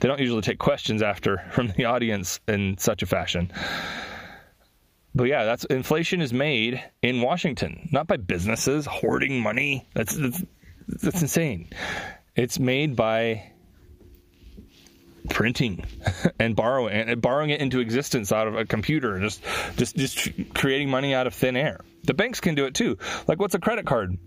don't usually take questions after from the audience in such a fashion. But yeah, that's inflation is made in Washington, not by businesses hoarding money. That's that's, that's insane. It's made by printing and borrowing and borrowing it into existence out of a computer, and just just just creating money out of thin air. The banks can do it too. Like, what's a credit card?